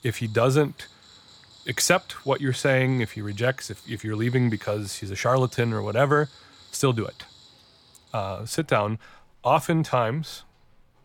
If he doesn't accept what you're saying, if he rejects, if, if you're leaving because he's a charlatan or whatever, still do it. Uh, sit down. Oftentimes,